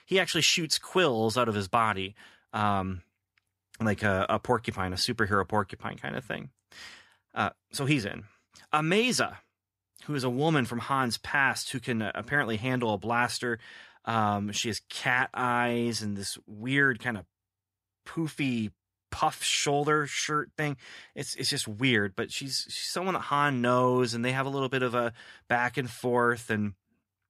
he actually shoots quills out of his body, um, like a, a porcupine, a superhero porcupine kind of thing. Uh, so he's in Amaza, who is a woman from Han's past who can uh, apparently handle a blaster. Um, she has cat eyes and this weird kind of poofy puff shoulder shirt thing. it's It's just weird, but she's, she's someone that Han knows and they have a little bit of a back and forth and